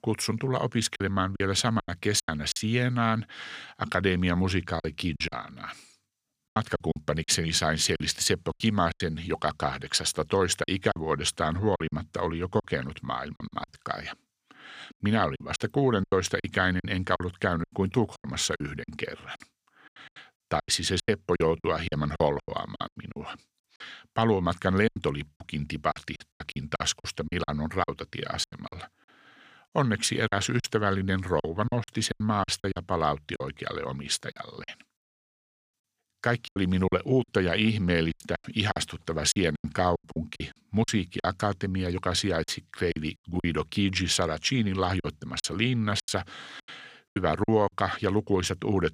kutsun tulla opiskelemaan vielä samana kesänä Sienaan, Akademia Musikaali Kijana. Matkakumppanikseni sain sellisti Seppo Kimasen, joka 18 ikävuodestaan huolimatta oli jo kokenut maailmanmatkaaja. Minä olin vasta 16 ikäinen, enkä ollut käynyt kuin Tukholmassa yhden kerran. Taisi se Seppo joutua hieman holhoamaan minua. Paluumatkan lentolippukin tipahti takin taskusta Milanon rautatieasemalla. Onneksi eräs ystävällinen rouva nosti sen maasta ja palautti oikealle omistajalleen. Kaikki oli minulle uutta ja ihmeellistä, ihastuttava Sienan kaupunki, musiikkiakatemia, joka sijaitsi Kreivi Guido Kiji Saracinin lahjoittamassa linnassa, hyvä ruoka ja lukuisat